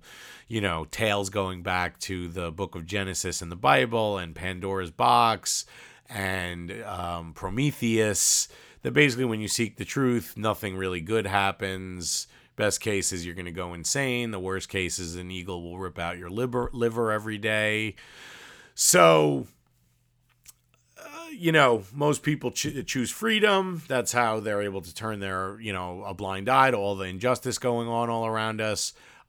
you know, tales going back to the book of Genesis and the Bible and Pandora's Box and um, Prometheus that basically, when you seek the truth, nothing really good happens. Best case is you're going to go insane. The worst case is an eagle will rip out your liber- liver every day. So you know most people cho- choose freedom that's how they're able to turn their you know a blind eye to all the injustice going on all around us